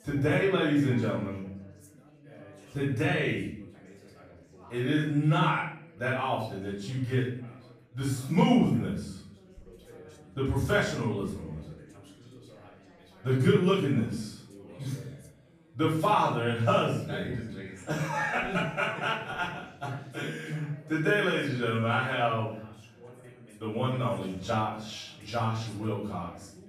today ladies and gentlemen today it is not that often that you get the smoothness the professionalism the good lookingness The father and husband. Now you're just making stuff. today, ladies and gentlemen, I have the one and only Josh Josh Wilcox